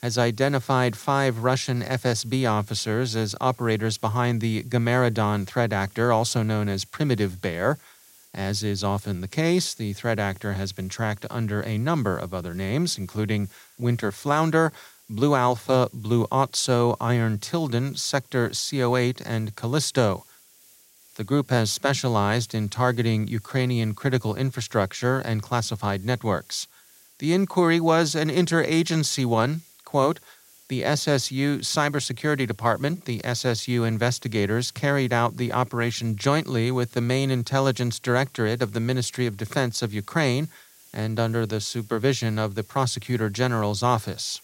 has identified five Russian FSB officers as operators behind the Gamaradon threat actor, also known as Primitive Bear. As is often the case, the threat actor has been tracked under a number of other names, including Winter Flounder. Blue Alpha, Blue Otso, Iron Tilden, Sector CO8, and Callisto. The group has specialized in targeting Ukrainian critical infrastructure and classified networks. The inquiry was an interagency one. Quote The SSU Cybersecurity Department, the SSU investigators carried out the operation jointly with the main intelligence directorate of the Ministry of Defense of Ukraine and under the supervision of the Prosecutor General's Office